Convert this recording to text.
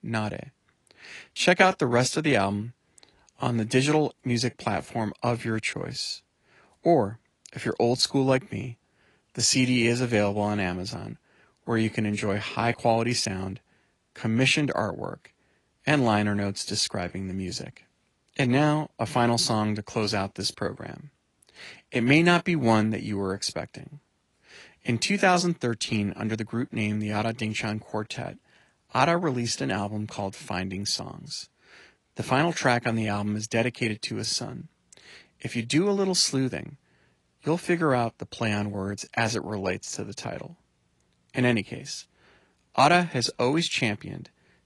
Nade. Check out the rest of the album on the digital music platform of your choice. Or, if you're old school like me, the CD is available on Amazon, where you can enjoy high-quality sound Commissioned artwork, and liner notes describing the music. And now a final song to close out this program. It may not be one that you were expecting. In 2013, under the group name the Ada Dingchan Quartet, Ada released an album called Finding Songs. The final track on the album is dedicated to his son. If you do a little sleuthing, you'll figure out the play on words as it relates to the title. In any case, Ada has always championed